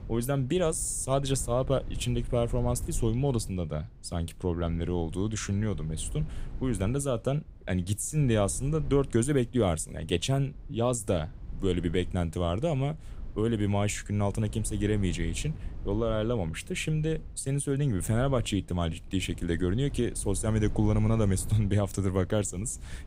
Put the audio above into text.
O yüzden biraz sadece sağ pa- içindeki performans değil soyunma odasında da sanki problemleri olduğu düşünülüyordu Mesut'un. Bu yüzden de zaten hani gitsin diye aslında dört gözle bekliyor Arsenal. Yani geçen yazda böyle bir beklenti vardı ama Böyle bir maaş yükünün altına kimse giremeyeceği için yollar ayarlamamıştı. Şimdi senin söylediğin gibi Fenerbahçe ihtimali ciddi şekilde görünüyor ki sosyal medya kullanımına da Mesut'un bir haftadır bakarsanız